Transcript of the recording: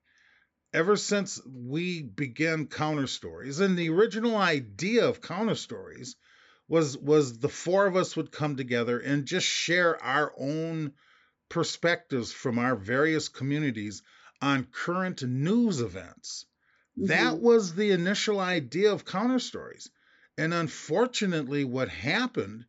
ever since we began counter stories and the original idea of counter stories was was the four of us would come together and just share our own perspectives from our various communities on current news events. Mm-hmm. That was the initial idea of counter stories. And unfortunately, what happened